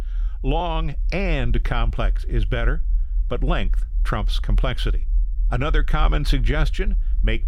Long AND complex is better, but length Trump's complexity. Another common suggestion make